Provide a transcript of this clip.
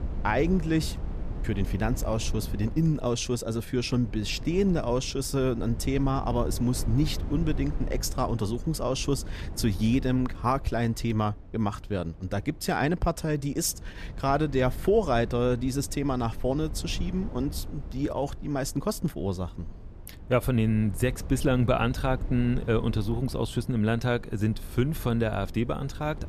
eigentlich für den Finanzausschuss, für den Innenausschuss, also für schon bestehende Ausschüsse ein Thema. Aber es muss nicht unbedingt ein extra Untersuchungsausschuss zu jedem haarkleinen Thema gemacht werden. Und da gibt es ja eine Partei, die ist gerade der Vorreiter, dieses Thema nach vorne zu schieben und die auch die meisten Kosten verursachen. Ja, von den sechs bislang beantragten äh, Untersuchungsausschüssen im Landtag sind fünf von der AfD beantragt,